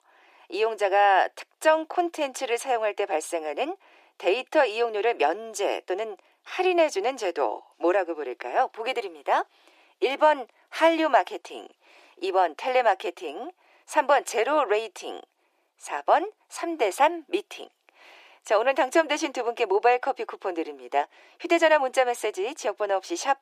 이용자가 특정 콘텐츠를 사용할 때 발생하는 데이터 이용료를 면제 또는 할인해주는 제도. 뭐라고 부를까요? 보게 드립니다. 1번, 한류 마케팅. 2번, 텔레마케팅. 3번, 제로 레이팅. 4번, 3대3 미팅. 자, 오늘 당첨되신 두 분께 모바일 커피 쿠폰 드립니다. 휴대전화 문자 메시지, 지역번호 없이 샵